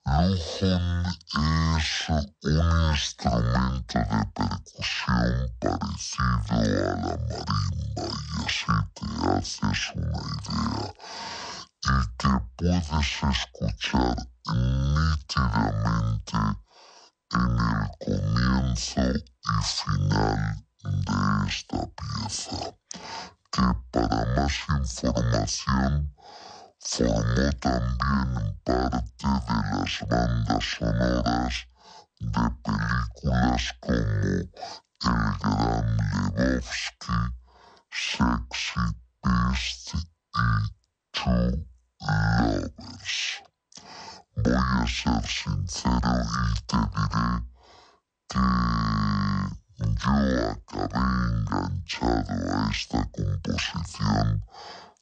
Lujón es un instrumento de percusión parecido a la marimba, y así te haces una idea, y que puedes escuchar nítidamente en el comienzo y final de esta pieza que para más información formó también parte de las bandas sonoras de películas como el gran lebowski sexy beast y two lovers voy a ser sincero y te diré que yo acabé enganchado a esta composición